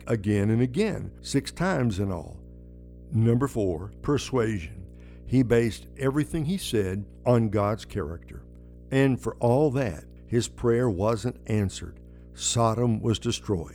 again and again, six times in all. Number four, persuasion. He based everything he said on God's character. And for all that, his prayer wasn't answered. Sodom was